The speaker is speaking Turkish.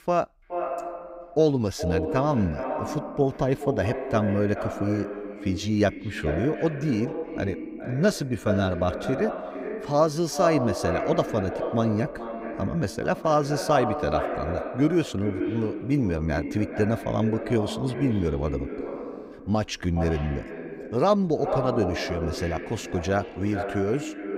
olmasın hani tamam mı? O futbol tayfa da hepten böyle kafayı feci yakmış oluyor. O değil. Hani nasıl bir Fenerbahçeli? Fazıl Say mesela o da fanatik manyak ama mesela Fazıl Say bir taraftan Görüyorsunuz bunu bilmiyorum yani tweetlerine falan bakıyorsunuz bilmiyorum adamın maç günlerinde. Rambo Okan'a dönüşüyor mesela koskoca virtüöz.